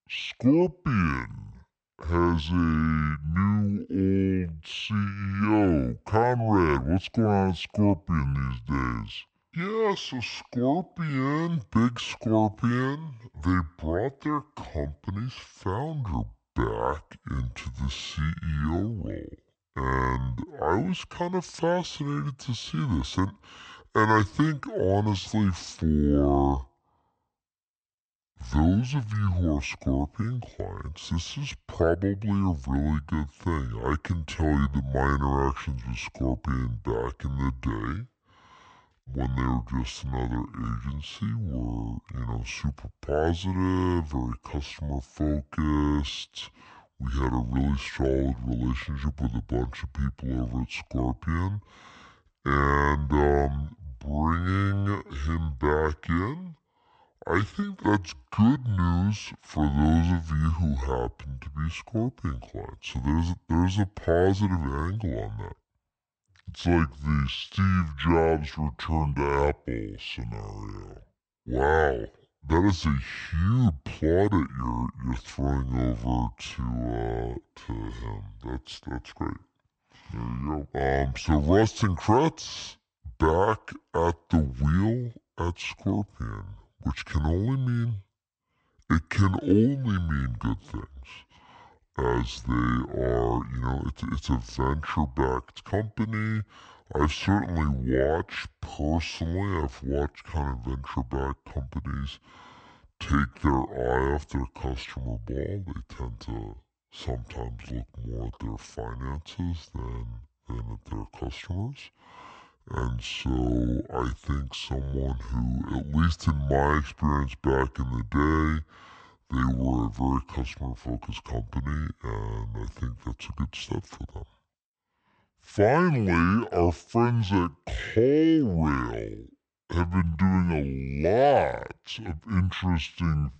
Scorpion has a new old CEO. Conrad, what's going on at Scorpion these days? Yes, yeah, so Scorpion, big Scorpion, they brought their company's founder back into the CEO role. And I was kind of fascinated to see this. And and I think honestly for those of you who are Scorpion clients, this is probably a really good thing. I can tell you that my interactions with Scorpion back in the day, when they were just another agency, were you know super positive, very customer focused. We had a really solid relationship with a bunch of people over at Scorpion, and um, bringing him back in, I think that's good news for those of you who happen to be Scorpion clients. So there's, there's a positive angle on that. It's like the Steve Jobs return to Apple scenario. Wow, that is a huge plot at you're, you're throwing over to uh, to him. That's that's great. There you go. Um, so Rustin and Kretz back at the wheel at Scorpion, which can only mean it can only mean good things as they are, you know, it's, it's a venture-backed company. I've certainly watched personally. I've watched kind of venture-backed companies take their eye off their customer ball. They tend to sometimes look more at their finances than than at their customers. And so I think someone who at least in my experience back in the day, they were a very customer-focused company and I think that's a good step for them. Finally, our friends at CallRail have been doing a lot of interesting